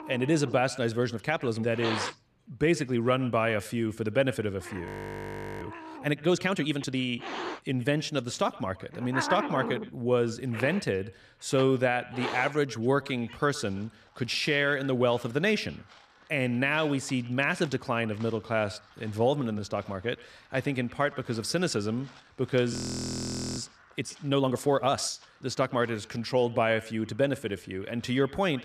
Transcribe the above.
And it is a bastardized version of capitalism that is basically run by a few for the benefit of a few. And it goes counter even to the invention of the stock market. I mean the stock market was invented so that the average working person could share in the wealth of the nation. And now we see massive decline of middle class involvement in the stock market. I think in part because of cynicism because it's no longer for us. The stock market is controlled by a few to benefit a few. And to your point,